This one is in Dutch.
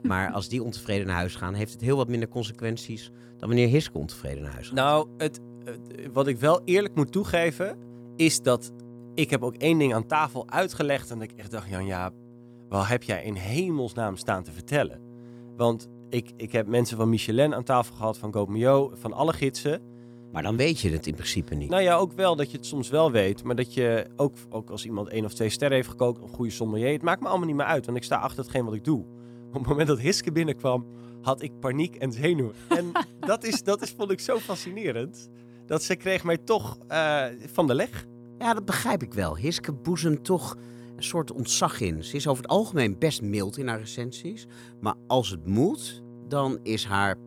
maar als die ontevreden naar huis gaan, heeft het heel wat minder consequenties dan wanneer Hiske ontevreden naar huis gaat. Nou, het, het, wat ik wel eerlijk moet toegeven, is dat ik heb ook één ding aan tafel uitgelegd en ik echt dacht, jan ja, wat heb jij in hemelsnaam staan te vertellen? Want ik, ik heb mensen van Michelin aan tafel gehad, van GoMio, van alle gidsen, maar dan weet je het in principe niet. Nou ja, ook wel dat je het soms wel weet. Maar dat je ook, ook als iemand één of twee sterren heeft gekookt, een goede sommelier. Het maakt me allemaal niet meer uit, want ik sta achter hetgeen wat ik doe. Op het moment dat Hiske binnenkwam, had ik paniek en zenuw. En dat, is, dat is, vond ik zo fascinerend, dat ze kreeg mij toch uh, van de leg kreeg. Ja, dat begrijp ik wel. Hiske boezemt toch een soort ontzag in. Ze is over het algemeen best mild in haar recensies. Maar als het moet, dan is haar